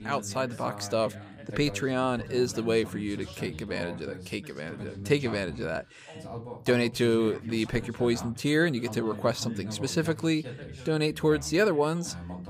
outside the box stuff, the Patreon is the way for you to take advantage of that. Take advantage of that. that. Donate to the Pick Your Poison tier and you get to request something specifically. Donate towards the other ones.